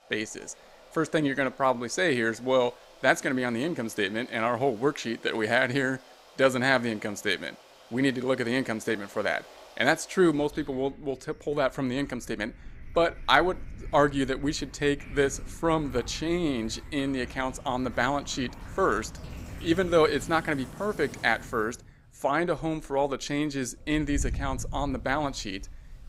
basis. First thing you're going to probably say here is, well, that's going to be on the income statement and our whole worksheet that we had here doesn't have the income statement. We need to look at the income statement for that. And that's true most people will will t- pull that from the income statement, but I would argue that we should take this from the change in the accounts on the balance sheet first, even though it's not going to be perfect at first, find a home for all the changes in these accounts on the balance sheet,